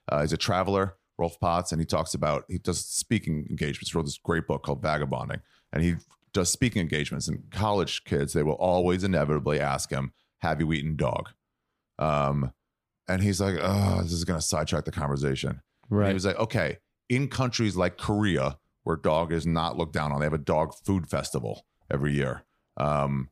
uh, is a traveler, Rolf Potts, and he talks about he does speaking engagements. Wrote this great book called vagabonding and he. Does speaking engagements and college kids, they will always inevitably ask him, Have you eaten dog? Um, and he's like, Oh, this is gonna sidetrack the conversation. Right. And he was like, Okay, in countries like Korea, where dog is not looked down on, they have a dog food festival every year. Um,